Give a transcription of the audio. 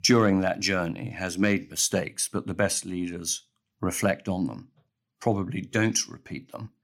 during that journey has made mistakes, but the best leaders reflect on them, probably don't repeat them,